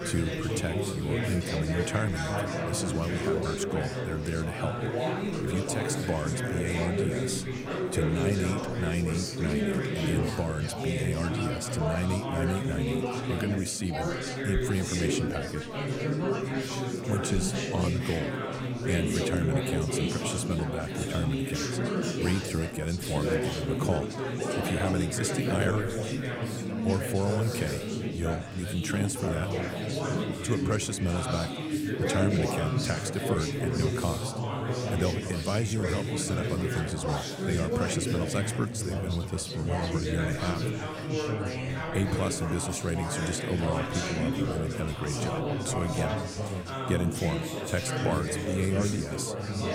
to protect your income and your retirement income. This is why we have Birch Gold. They're there to help. If you text Bards B A R D S to 989898, again Bards B A R D S to 989898, you're going to receive an free information packet which is on gold. And retirement accounts and precious metal backed retirement accounts. Read through it, get informed, and give them a call. If you have an existing IRA or 401k, you'll you can transfer that to a precious metals-backed retirement account, tax deferred at no cost. And they'll advise you and help you set up other things as well. They are precious metals experts. They've been with us for well over a year and a half. A plus in business ratings are just overall people of them and they've done a great job. So again. Get informed. Text BARDS, B A R D S,